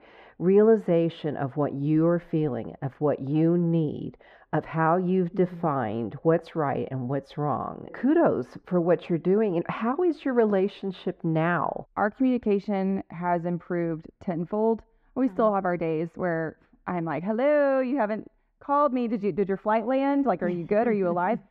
realization of what you are feeling, of what you need, of how you've defined what's right and what's wrong. Kudos for what you're doing. And how is your relationship now? Our communication has improved tenfold. We still have our days where I'm like, Hello, you haven't called me. Did you did your flight land? Like, are you good? Are you alive?